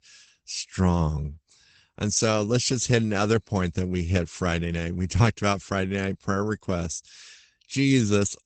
strong. And so, let's just hit another point that we hit Friday night. We talked about Friday night prayer requests. Jesus